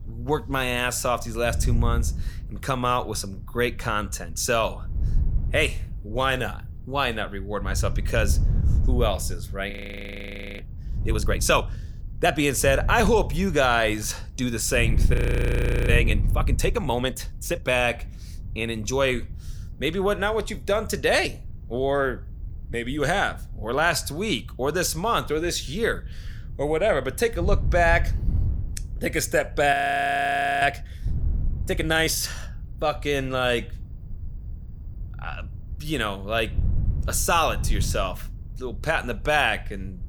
worked my ass off these last 2 months and come out with some great content. So, hey, why not? Why not reward myself because who else is, right? It was great. So, that being said, I hope you guys do the same thing and fucking take a moment, sit back, and enjoy maybe what not what you've done today or maybe you have or last week or this month or this year or whatever but take a look back take a step back take a nice fucking like uh, you know like a solid to yourself little pat in the back and